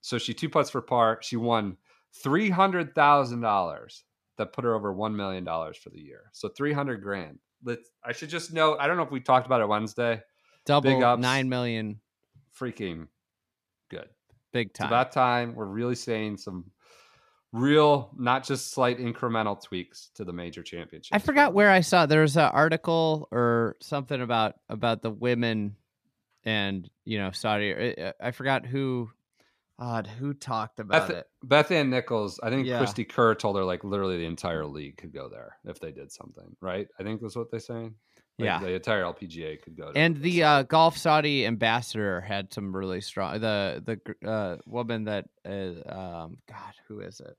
so she two putts for part. She won three hundred thousand dollars that put her over one million dollars for the year. So three hundred grand. Let I should just note. I don't know if we talked about it Wednesday. Double big ups, nine million. Freaking good. Big time. That time we're really seeing some. Real, not just slight incremental tweaks to the major championships. I forgot where I saw there was an article or something about about the women and you know, Saudi. It, I forgot who, uh who talked about Beth-, it. Beth Ann Nichols. I think yeah. Christy Kerr told her like literally the entire league could go there if they did something, right? I think that's what they're saying. Like, yeah, the entire LPGA could go and them. the so, uh golf Saudi ambassador had some really strong, the the uh woman that... Is, um, god, who is it.